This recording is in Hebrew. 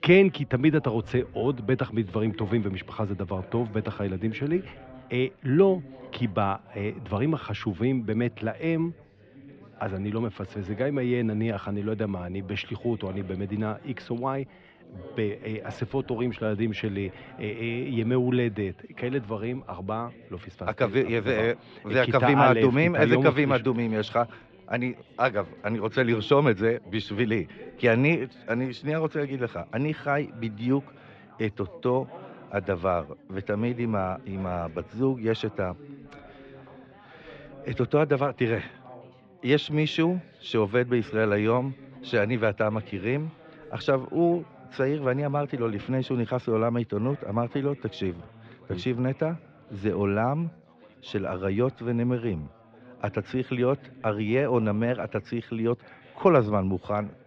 כן, כי תמיד אתה רוצה עוד, בטח מדברים טובים, ומשפחה זה דבר טוב, בטח הילדים שלי. לא, כי בדברים החשובים באמת להם, אז אני לא מפספס, זה גם אם אהיה נניח, אני לא יודע מה, אני בשליחות, או אני במדינה איקס או וואי, באספות הורים של הילדים שלי, ימי הולדת, כאלה דברים, ארבע, לא פספסתי. הקו... זה הקווים ה- האדומים? ה- איזה קווים ש... אדומים יש לך? אני, אגב, אני רוצה לרשום את זה בשבילי, כי אני, אני שנייה רוצה להגיד לך, אני חי בדיוק את אותו הדבר, ותמיד עם, ה, עם הבת זוג יש את ה... את אותו הדבר, תראה. יש מישהו שעובד בישראל היום, שאני ואתה מכירים, עכשיו, הוא צעיר, ואני אמרתי לו, לפני שהוא נכנס לעולם העיתונות, אמרתי לו, תקשיב, תקשיב, תקשיב נטע, זה עולם של אריות ונמרים. אתה צריך להיות אריה או נמר, אתה צריך להיות כל הזמן מוכן,